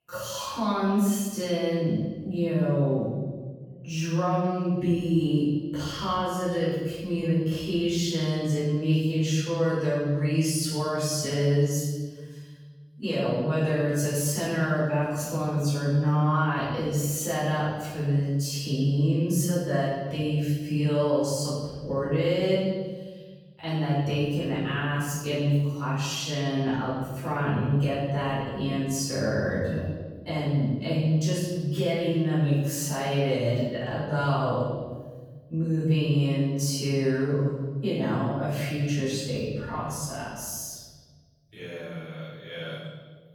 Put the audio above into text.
constant, you know. Drumbeat positive communications and making sure the resources, you know, whether it's a center of excellence or not, is set up for the team so that they feel supported and that they can ask any question up front and get that answered and and just getting them excited about moving into, you know, a future state process. Yeah. Yeah.